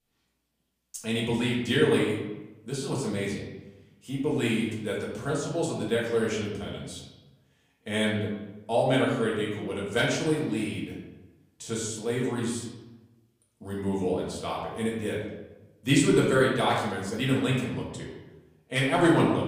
and he believed dearly. This is what's amazing. He believed that the principles of the Declaration of Independence, and all men are created equal would eventually lead to slavery's removal and stop it and it did these were the very documents that even lincoln looked to and everyone